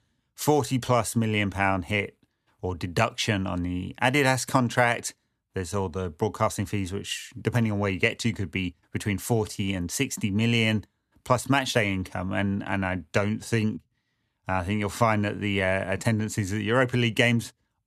plus million pound hit or deduction on the Adidas contract there's all the broadcasting fees, which depending on where you get to, could be between 40 and 60 million, plus matchday income. And, and i don't think, i think you'll find that the attendances uh, at the europa league games